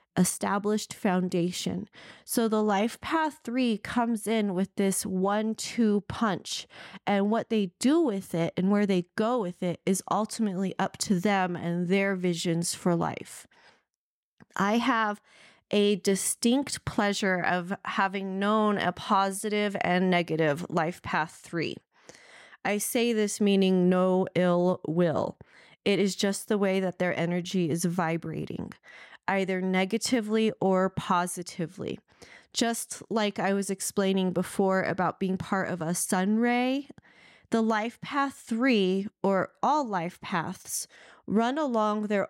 established foundation so the life path three comes in with this one-two punch and what they do with it and where they go with it is ultimately up to them and their visions for life i have A distinct pleasure of having known a positive and negative life path three. I say this meaning no ill will. It is just the way that their energy is vibrating, either negatively or positively. Just like I was explaining before about being part of a sun ray, the life path three or all life paths run along their